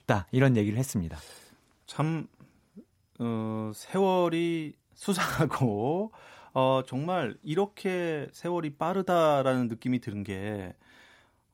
이런 얘기를 했습니다. 참 어, 세월이 수상하고 어, 정말 이렇게 세월이 빠르다라는 느낌이 드는 게